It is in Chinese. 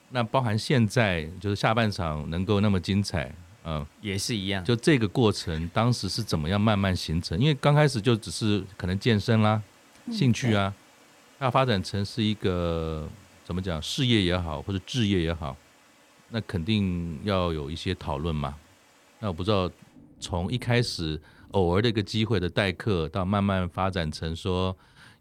那包含现在就是下半场能够那么精彩，嗯，也是一样。就这个过程，当时是怎么样慢慢形成？因为刚开始就只是可能健身啦、啊、兴趣啊，嗯、它发展成是一个怎么讲事业也好，或者置业也好。那肯定要有一些讨论嘛。那我不知道从一开始偶尔的一个机会的代课，到慢慢发展成说